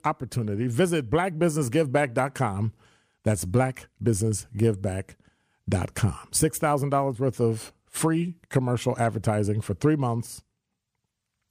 opportunity, visit blackbusinessgiveback.com. That's blackbusinessgiveback.com. $6,000 worth of free commercial advertising for three months,